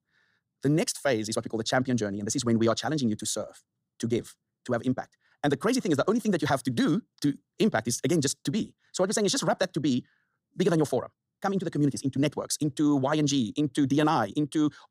The next phase is what we call the champion journey. And this is when we are challenging you to serve, to give. To have impact. And the crazy thing is, the only thing that you have to do to impact is, again, just to be. So, what we're saying is just wrap that to be bigger than your forum. Come into the communities, into networks, into YNG, into DNI, into